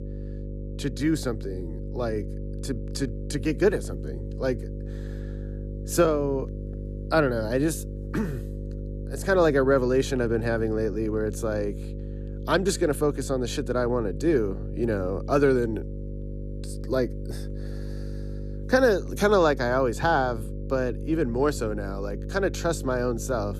to do something like. To, to to get good at something. Like so I don't know. I just it's kinda like a revelation I've been having lately where it's like, I'm just gonna focus on the shit that I want to do, you know, other than like kinda kinda like I always have, but even more so now, like kinda trust my own self,